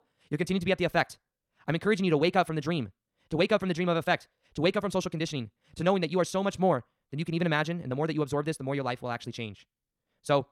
you'll continue to be at the effect. I'm encouraging you to wake up from the dream, to wake up from the dream of effect, to wake up from social conditioning, to knowing that you are so much more then you can even imagine and the more that you absorb this the more your life will actually change so